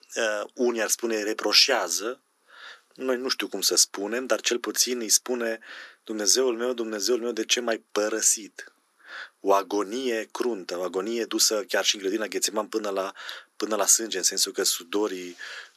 unii ar spune, reproșează noi nu știu cum să spunem, dar cel puțin îi spune Dumnezeul meu, Dumnezeul meu, de ce mai părăsit? O agonie cruntă, o agonie dusă chiar și în grădina Ghețeman până la, până la sânge, în sensul că sudorii, uh,